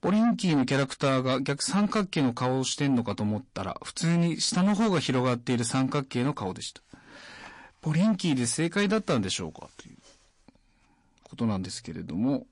ポリンキーのキャラクターが逆三角形の顔をしてんのかと思ったら普通に下の方が広がっている三角形の顔でした。ポリンキでで正解だったんでしょうかということなんですけれども